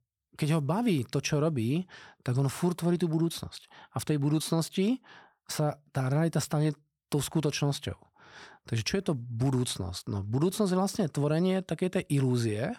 keď ho baví to, čo robí, tak on furt tvorí tú budúcnosť. A v tej budúcnosti sa tá realita stane skutočnosťou. Takže čo je to budúcnosť? No Budúcnosť je vlastne tvorenie takéto ilúzie